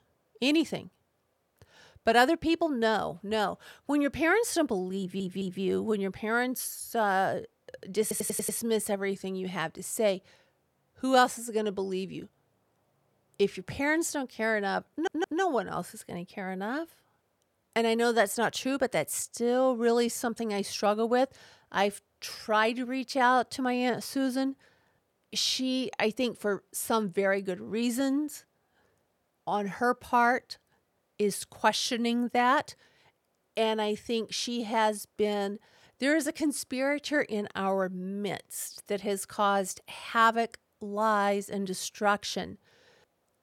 anything. But other people know, no. When your parents don't believe you, when your parents uh, dismiss everything you have to say, who else is going to believe you? If your parents don't care enough, no one else is going to care enough. And I know that's not true, but that's still really something I struggle with. I've tried to reach out to my Aunt Susan. She, I think, for some very good reasons, on her part, is questioning that. And I think she has been, there is a conspirator in our midst that has caused havoc, lies, and destruction.